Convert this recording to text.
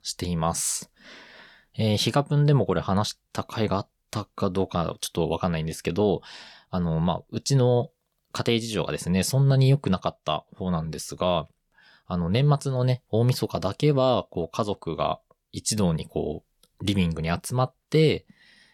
していますえー、ひがぷんでもこれ話した回があったかどうかちょっとわかんないんですけどあの、まあ、うちの家庭事情がですね、そんなに良くなかった方なんですがあの、年末のね、大晦日だけはこう家族が一堂にこうリビングに集まって